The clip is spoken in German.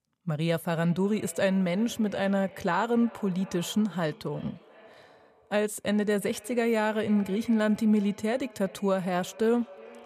Maria Faranduri ist ein Mensch mit einer klaren politischen Haltung. Als Ende der 60er Jahre in Griechenland die Militärdiktatur herrschte,